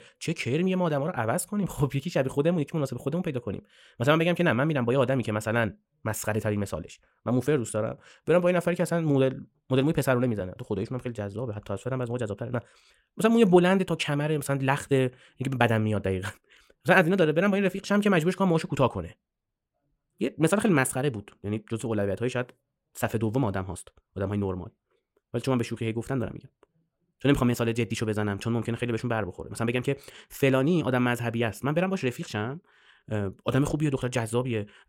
چه کرمی ما آدما رو عوض کنیم خب یکی شبیه خودمون یکی مناسب خودمون پیدا کنیم مثلا من بگم که نه من میرم با یه آدمی که مثلا مسخره ترین مثالش من موفر دوست دارم برم با این نفری که اصلا مدل مدل موی پسرونه میزنه تو خداییش خیلی جذابه حتی از هم از موقع جذاب نه مثلا موی بلند تا کمر مثلا لخت یکی به بدن میاد دقیقا مثلا از اینا داره برم با این رفیق شم که مجبورش کنم ماشو کوتاه کنه یه مثال خیلی مسخره بود یعنی جزء اولویت های شاید صف دوم آدم هاست آدم های نرمال ولی چون من به شوخی هی گفتن دارم میگم چون نمیخوام مثال جدیشو بزنم چون ممکنه خیلی بهشون بر بخوره مثلا بگم که فلانی آدم مذهبی است من برم باش رفیق شم آدم خوبیه دختر جذابیه